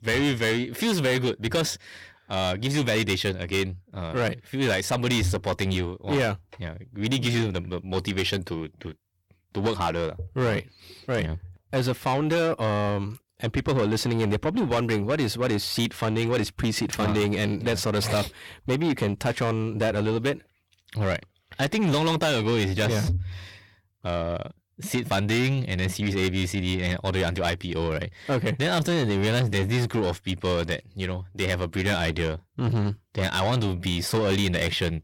very very feels very good because, uh, gives you validation again. Uh, right, feels like somebody is supporting you. Well, yeah, yeah, really gives you the motivation to to to work harder. Right, right. right. Yeah. As a founder, um. And people who are listening in, they're probably wondering what is what is seed funding, what is pre-seed funding, ah, and that yeah. sort of stuff. Maybe you can touch on that a little bit. All right. I think long, long time ago it's just yeah. uh, seed funding, and then Series A, B, C, D, and all the way until IPO, right? Okay. Then after that, they realize there's this group of people that you know they have a brilliant idea, mm-hmm. then I want to be so early in the action,